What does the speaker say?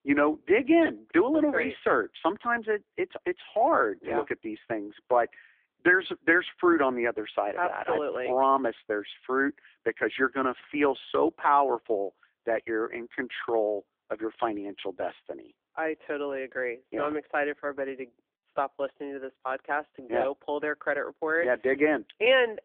you know, dig in, do a little right. research. Sometimes it it's it's hard to yeah. look at these things, but there's there's fruit on the other side of that. Absolutely. I promise there's fruit because you're going to feel so powerful that you're in control of your financial destiny. I totally agree. Yeah. So I'm excited for everybody to stop listening to this podcast and go yeah. pull their credit report. Yeah, dig in. And